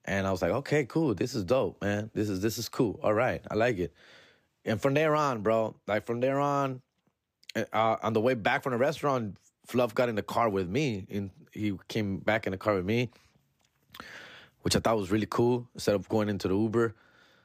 and i was like okay cool this is dope man this is this is cool all right i like it and from there on bro like from there on uh, on the way back from the restaurant fluff got in the car with me and he came back in the car with me which i thought was really cool instead of going into the uber